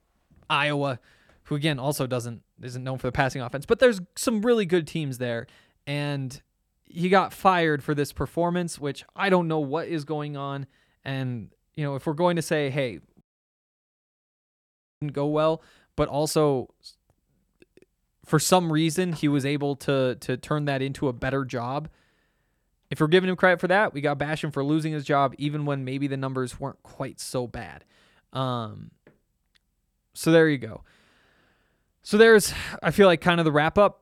Iowa, who again also doesn't isn't known for the passing offense, but there's some really good teams there. and he got fired for this performance, which I don't know what is going on. and you know, if we're going to say, hey, didn't go well, but also for some reason he was able to, to turn that into a better job. If we're giving him credit for that, we got bashing for losing his job, even when maybe the numbers weren't quite so bad. Um, so there you go. So there's, I feel like, kind of the wrap up.